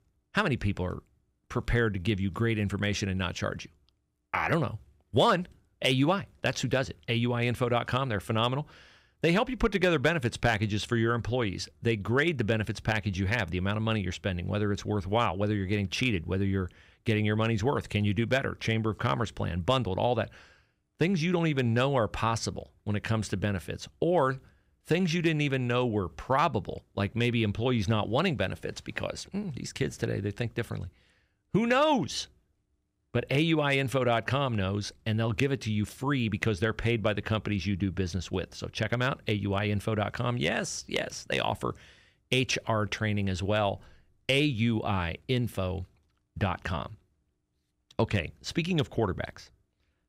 How many people are prepared to give you great information and not charge you? I don't know. 1 AUI, that's who does it. AUIinfo.com, they're phenomenal. They help you put together benefits packages for your employees. They grade the benefits package you have, the amount of money you're spending, whether it's worthwhile, whether you're getting cheated, whether you're getting your money's worth. Can you do better? Chamber of Commerce plan, bundled, all that. Things you don't even know are possible when it comes to benefits or things you didn't even know were probable, like maybe employees not wanting benefits because mm, these kids today, they think differently. Who knows? but auiinfo.com knows and they'll give it to you free because they're paid by the companies you do business with so check them out auiinfo.com yes yes they offer hr training as well auiinfo.com okay speaking of quarterbacks